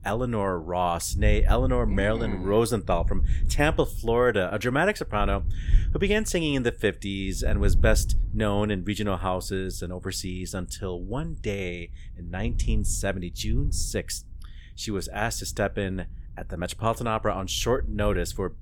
Eleanor Ross, nay Eleanor Marilyn mm. Rosenthal from Tampa, Florida, a dramatic soprano who began singing in the '50s and was best known in regional houses and overseas until one day in 1970, June 6th, she was asked to step in at the metropolitan opera on short notice for